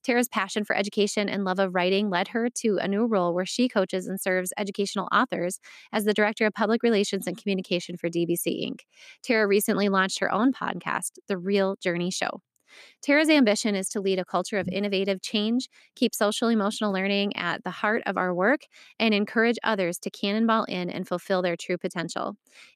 Tara's passion for education and love of writing led her to a new role where she coaches and serves educational authors as the director of public relations and communication for DBC Inc. Tara recently launched her own podcast, The Real Journey Show. Tara's ambition is to lead a culture of innovative change, keep social-emotional learning at the heart of our work, and encourage others to cannonball in and fulfill their true potential.